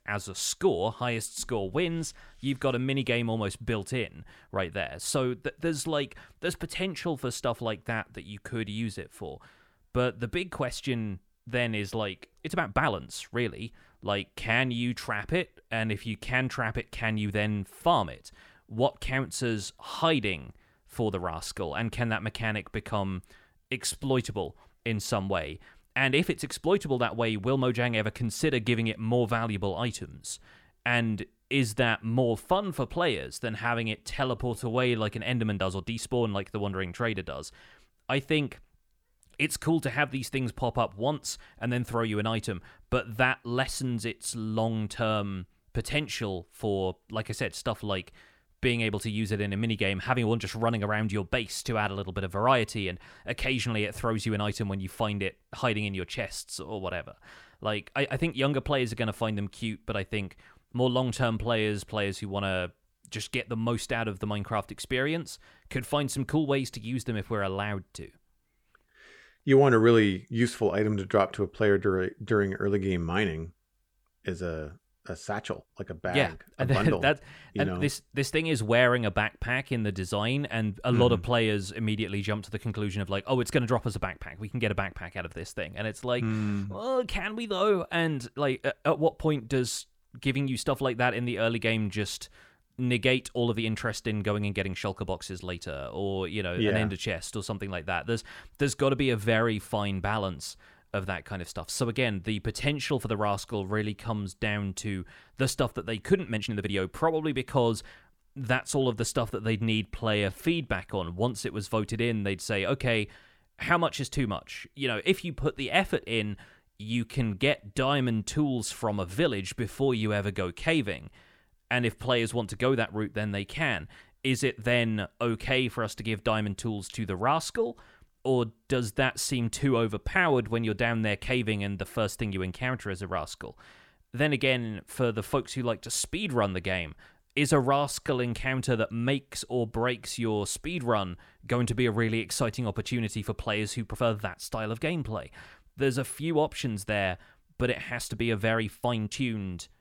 as a score highest score wins you've got a mini game almost built in right there so th- there's like there's potential for stuff like that that you could use it for but the big question then is like it's about balance really like can you trap it and if you can trap it can you then farm it what counts as hiding? For the rascal, and can that mechanic become exploitable in some way? And if it's exploitable that way, will Mojang ever consider giving it more valuable items? And is that more fun for players than having it teleport away like an Enderman does or despawn like the Wandering Trader does? I think it's cool to have these things pop up once and then throw you an item, but that lessens its long term potential for, like I said, stuff like being able to use it in a minigame, having one just running around your base to add a little bit of variety. And occasionally it throws you an item when you find it hiding in your chests or whatever. Like I, I think younger players are going to find them cute, but I think more long-term players, players who want to just get the most out of the Minecraft experience could find some cool ways to use them if we're allowed to. You want a really useful item to drop to a player during early game mining is a... A satchel, like a bag, yeah. a bundle. That's, and this this thing is wearing a backpack in the design, and a mm. lot of players immediately jump to the conclusion of like, oh, it's going to drop us a backpack. We can get a backpack out of this thing, and it's like, mm. oh, can we though? And like, uh, at what point does giving you stuff like that in the early game just negate all of the interest in going and getting Shulker boxes later, or you know, yeah. an ender chest or something like that? There's there's got to be a very fine balance of that kind of stuff. So again, the potential for the rascal really comes down to the stuff that they couldn't mention in the video probably because that's all of the stuff that they'd need player feedback on once it was voted in. They'd say, "Okay, how much is too much?" You know, if you put the effort in, you can get diamond tools from a village before you ever go caving. And if players want to go that route then they can. Is it then okay for us to give diamond tools to the rascal? or does that seem too overpowered when you're down there caving and the first thing you encounter is a rascal then again for the folks who like to speed run the game is a rascal encounter that makes or breaks your speed run going to be a really exciting opportunity for players who prefer that style of gameplay there's a few options there but it has to be a very fine tuned